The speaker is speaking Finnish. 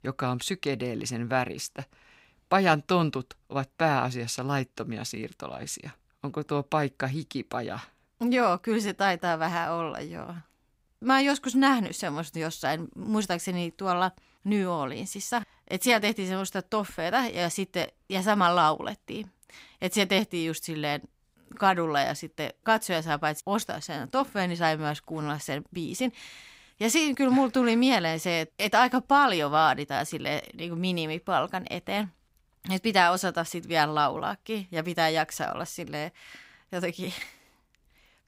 joka on psykedeellisen väristä. Pajan tontut ovat pääasiassa laittomia siirtolaisia. Onko tuo paikka hikipaja? Joo, kyllä se taitaa vähän olla, joo. Mä oon joskus nähnyt semmoista jossain, muistaakseni tuolla New Orleansissa, että siellä tehtiin semmoista toffeita ja sitten ja sama laulettiin. Että siellä tehtiin just silleen kadulla ja sitten katsoja saa paitsi ostaa sen toffeen, niin sai myös kuunnella sen biisin. Ja siinä kyllä mulla tuli mieleen se, että, aika paljon vaaditaan sille niin kuin minimipalkan eteen. Että pitää osata sitten vielä laulaakin ja pitää jaksaa olla sille jotenkin